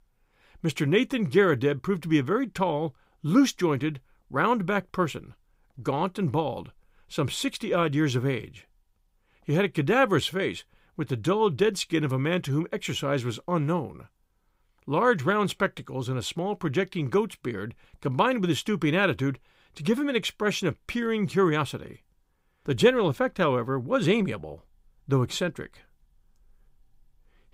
Mr. Nathan Garadab proved to be a very tall, Loose jointed, round backed person, gaunt and bald, some sixty odd years of age. He had a cadaverous face, with the dull, dead skin of a man to whom exercise was unknown. Large round spectacles and a small projecting goat's beard combined with his stooping attitude to give him an expression of peering curiosity. The general effect, however, was amiable, though eccentric.